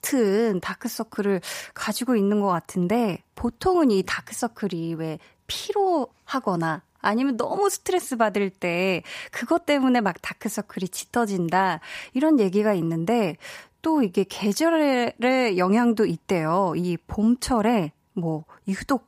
다크서클을 가지고 있는 것 같은데, 보통은 이 다크서클이 왜 피로하거나, 아니면 너무 스트레스 받을 때 그것 때문에 막 다크서클이 짙어진다 이런 얘기가 있는데 또 이게 계절에 영향도 있대요. 이 봄철에 뭐 유독